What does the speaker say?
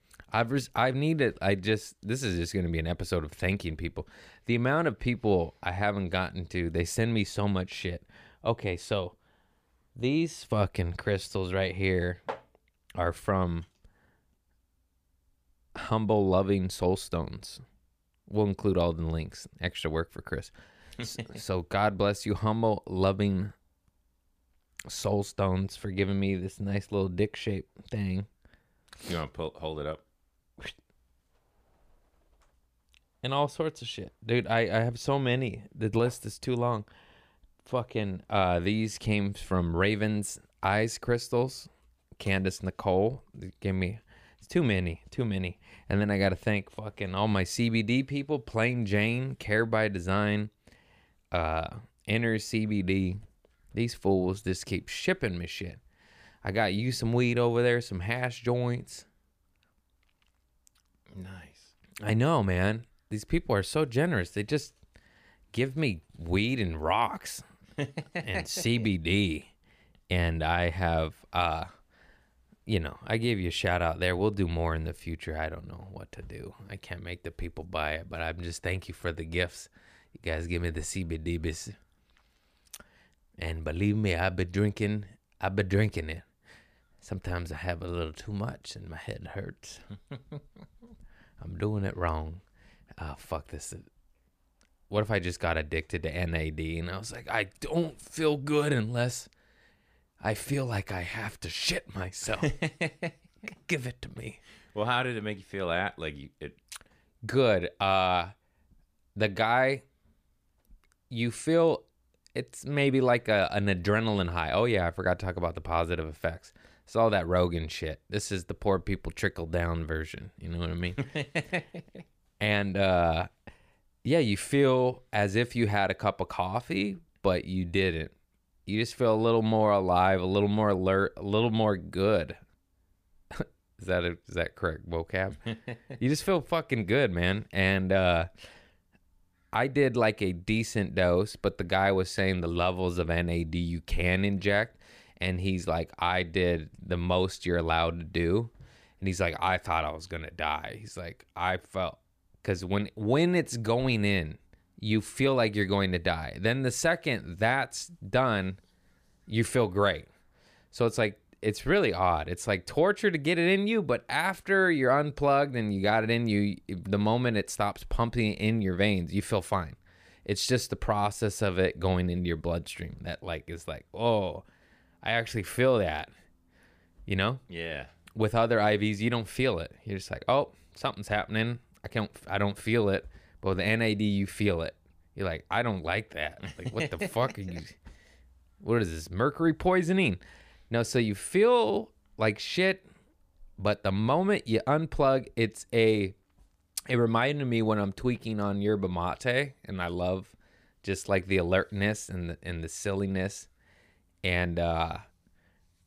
I've res- I've needed I just this is just going to be an episode of thanking people the amount of people I haven't gotten to they send me so much shit okay so these fucking crystals right here are from humble loving soul stones we will include all the links extra work for chris so god bless you humble loving soul stones for giving me this nice little dick shape thing you want to hold it up and all sorts of shit dude I, I have so many the list is too long fucking uh these came from raven's eyes crystals candace nicole give me it's too many too many and then i gotta thank fucking all my cbd people plain jane care by design uh inner cbd these fools just keep shipping me shit. I got you some weed over there, some hash joints. Nice. I know, man. These people are so generous. They just give me weed and rocks and CBD. And I have, uh you know, I gave you a shout out there. We'll do more in the future. I don't know what to do. I can't make the people buy it, but I'm just, thank you for the gifts. You guys give me the CBD and believe me I've been drinking I've be drinking it sometimes I have a little too much and my head hurts I'm doing it wrong uh, fuck this what if I just got addicted to NAD and I was like I don't feel good unless I feel like I have to shit myself give it to me well how did it make you feel that? like you, it- good uh the guy you feel it's maybe like a, an adrenaline high. Oh, yeah. I forgot to talk about the positive effects. It's all that Rogan shit. This is the poor people trickle down version. You know what I mean? and, uh, yeah, you feel as if you had a cup of coffee, but you didn't. You just feel a little more alive, a little more alert, a little more good. is, that a, is that correct vocab? you just feel fucking good, man. And, uh, I did like a decent dose, but the guy was saying the levels of NAD you can inject and he's like I did the most you're allowed to do. And he's like I thought I was going to die. He's like I felt cuz when when it's going in, you feel like you're going to die. Then the second that's done, you feel great. So it's like it's really odd. It's like torture to get it in you, but after you're unplugged and you got it in you, the moment it stops pumping in your veins, you feel fine. It's just the process of it going into your bloodstream that, like, is like, oh, I actually feel that. You know? Yeah. With other IVs, you don't feel it. You're just like, oh, something's happening. I can't. I don't feel it. But with the NAD, you feel it. You're like, I don't like that. like, what the fuck are you? What is this mercury poisoning? No, so you feel like shit, but the moment you unplug, it's a it reminded me when I'm tweaking on yerba mate, and I love just like the alertness and the, and the silliness, and uh,